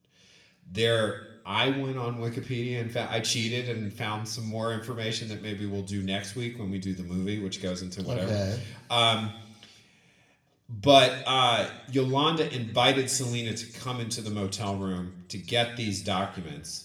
there. I went on Wikipedia and found, I cheated and found some more information that maybe we'll do next week when we do the movie, which goes into whatever. Okay. Um, but uh, Yolanda invited Selena to come into the motel room to get these documents,